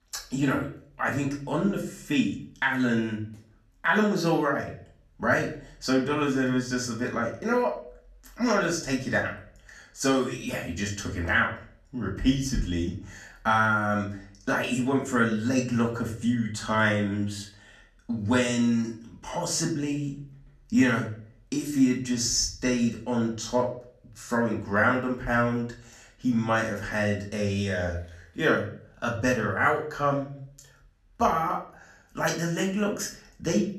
you know, I think on the feet, Alan, Alan was all right, right? So Z was just a bit like, you know what? I'm gonna just take you down. So yeah, he just took him down repeatedly. Um, Like he went for a leg lock a few times, when possibly, you know. If he had just stayed on top, throwing ground and pound, he might have had a uh, you know a better outcome. But like the leglocks, they